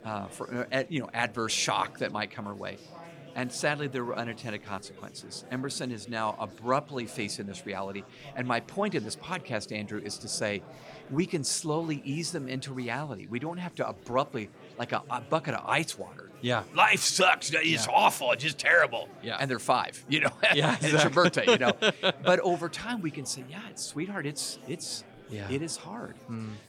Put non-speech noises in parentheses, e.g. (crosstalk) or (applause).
Uh, for you know, adverse shock that might come her way. And sadly, there were unintended consequences. Emerson is now abruptly facing this reality. And my point in this podcast, Andrew, is to say we can slowly ease them into reality. We don't have to abruptly, like a, a bucket of ice water. Yeah. Life sucks. It's yeah. awful. It's just terrible. Yeah. And they're five. You know? (laughs) Yeah. It's your birthday. You know. But over time, we can say, yeah, it's sweetheart, it's, it's, yeah. It is hard. Mm.